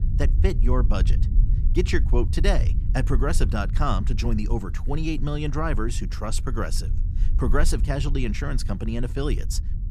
that fit your budget. Get your quote today at progressive.com to join the over 28 million drivers who trust Progressive. Progressive Casualty Insurance Company and Affiliates.